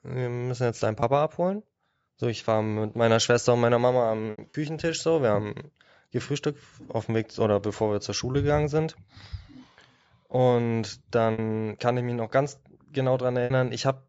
wir müssen jetzt deinen Papa abholen. So, ich war mit meiner Schwester und meiner Mama am Küchentisch so, wir haben gefrühstückt auf dem Weg zu, oder bevor wir zur Schule gegangen sind. Und dann kann ich mich noch ganz genau dran erinnern, ich habe